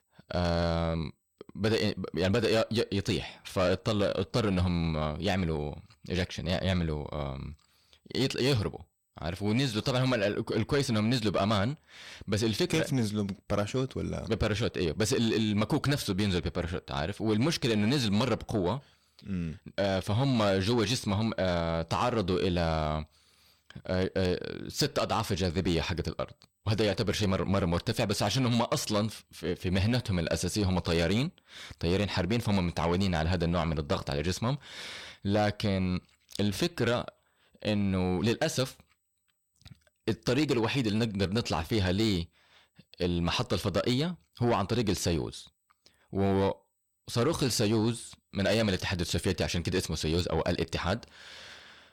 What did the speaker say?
بدا يعني بدا يطيح فاضطر انهم يعملوا ايجكشن يعملوا يهربوا عارف ونزلوا طبعا هم الكويس انهم نزلوا بامان بس الفكره كيف نزلوا باراشوت ولا بباراشوت ايوه بس المكوك نفسه بينزل ببراشوت عارف والمشكله انه نزل مره بقوه فهم جوا جسمهم تعرضوا الى ست اضعاف الجاذبيه حقت الارض وهذا يعتبر شيء مره مرتفع بس عشان هم اصلا في مهنتهم الاساسيه هم طيارين طيارين حاربين فهم متعودين على هذا النوع من الضغط على جسمهم لكن الفكره انه للاسف الطريقه الوحيد اللي نقدر نطلع فيها للمحطه الفضائيه هو عن طريق السيوز وصاروخ السيوز من ايام الاتحاد السوفيتي عشان كده اسمه سيوز او الاتحاد